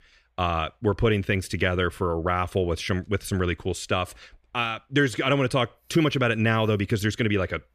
uh, we're putting things together for a raffle with some sh- with some really cool stuff. Uh, there's I don't want to talk too much about it now though because there's going to be like a